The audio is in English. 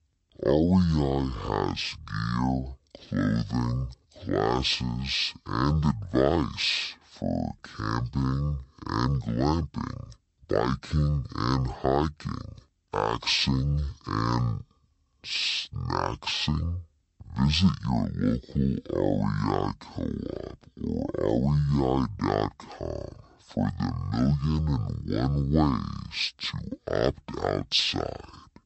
rei has gear clothing classes and advice for camping and glamping biking and hiking axing and snaxing visit your local rei co-op or rei.com for the million and one ways to opt outside